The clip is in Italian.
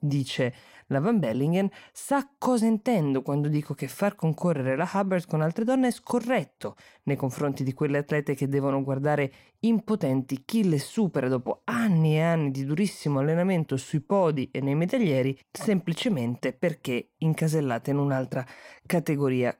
dice la Van Bellingen, sa cosa intendo quando dico che far concorrere la Hubbard con altre donne è Corretto nei confronti di quelle atlete che devono guardare impotenti chi le supera dopo anni e anni di durissimo allenamento sui podi e nei medaglieri semplicemente perché incasellate in un'altra categoria.